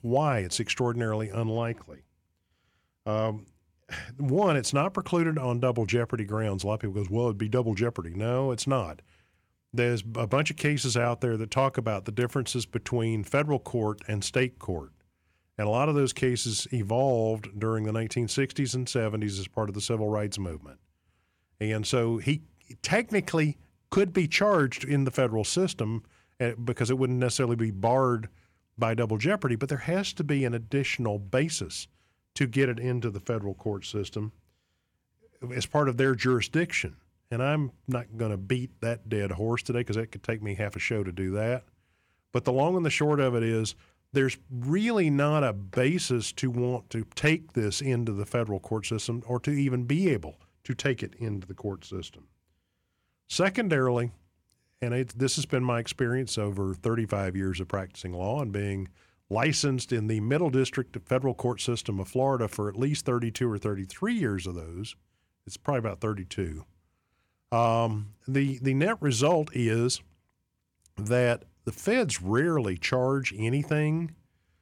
why it's extraordinarily unlikely. Um, one, it's not precluded on double jeopardy grounds. A lot of people goes, well, it'd be double jeopardy. No, it's not. There's a bunch of cases out there that talk about the differences between federal court and state court. And a lot of those cases evolved during the 1960s and 70s as part of the civil rights movement. And so he technically could be charged in the federal system because it wouldn't necessarily be barred by double jeopardy, but there has to be an additional basis to get it into the federal court system as part of their jurisdiction. And I'm not going to beat that dead horse today cuz that could take me half a show to do that. But the long and the short of it is there's really not a basis to want to take this into the federal court system or to even be able to take it into the court system. Secondarily, and it, this has been my experience over 35 years of practicing law and being Licensed in the Middle District Federal Court System of Florida for at least 32 or 33 years of those, it's probably about 32. Um, the the net result is that the feds rarely charge anything;